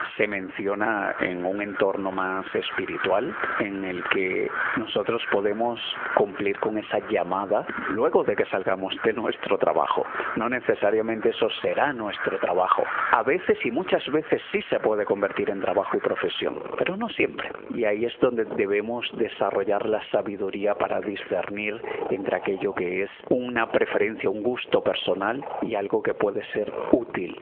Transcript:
se menciona en un entorno más espiritual en el que nosotros podemos cumplir con esa llamada luego de que salgamos de nuestro trabajo. No necesariamente eso será nuestro trabajo. A veces y muchas veces sí se puede convertir en trabajo y profesión, pero no siempre. Y ahí es donde debemos desarrollar la sabiduría para discernir entre aquello que es una preferencia, un gusto personal y algo que puede ser útil